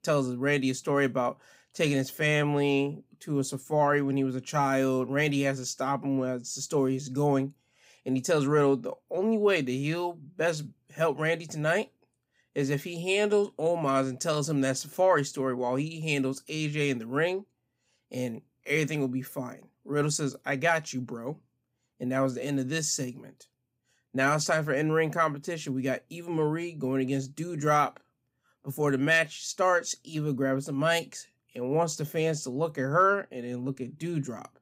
tells Randy a story about taking his family to a safari when he was a child. Randy has to stop him Where the story is going. And he tells Riddle the only way that he'll best help Randy tonight is if he handles Omaz and tells him that safari story while he handles AJ in the ring, and everything will be fine. Riddle says, I got you, bro. And that was the end of this segment. Now it's time for in-ring competition. We got Eva Marie going against Dewdrop. Before the match starts, Eva grabs the mic's, and wants the fans to look at her and then look at Dewdrop.